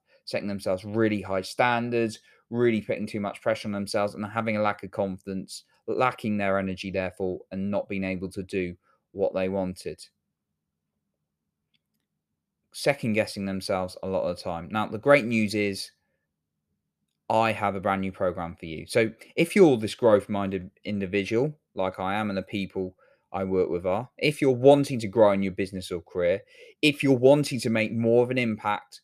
setting themselves really high standards really putting too much pressure on themselves and having a lack of confidence lacking their energy therefore and not being able to do what they wanted second guessing themselves a lot of the time now the great news is i have a brand new program for you so if you're this growth minded individual like i am and the people i work with are if you're wanting to grow in your business or career if you're wanting to make more of an impact